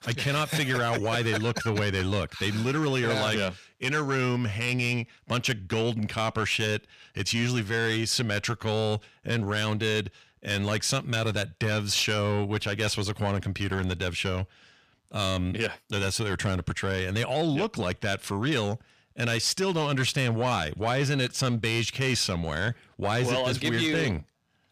I cannot figure out why they look the way they look. They literally are yeah, like yeah. in a room hanging a bunch of gold and copper shit. It's usually very symmetrical and rounded and like something out of that devs show, which I guess was a quantum computer in the dev show. Um, yeah. That's what they were trying to portray. And they all look yeah. like that for real. And I still don't understand why. Why isn't it some beige case somewhere? Why is well, it this I'll give weird you, thing?